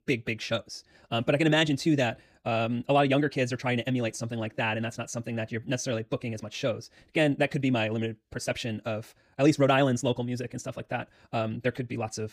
big, big shows. Um, but I can imagine too that um, a lot of younger kids are trying to emulate something like that, and that's not something that you're necessarily booking as much shows. Again, that could be my limited perception of at least Rhode Island's local music and stuff like that. Um, there could be lots of